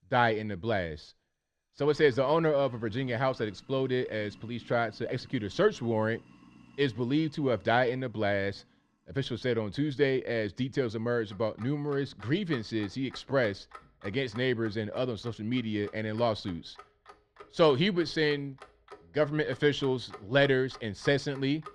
died in the blast. So it says the owner of a Virginia house that exploded as police tried to execute a search warrant is believed to have died in the blast. Officials said on Tuesday, as details emerged about numerous grievances he expressed against neighbors and other social media and in lawsuits. So he would send government officials letters incessantly.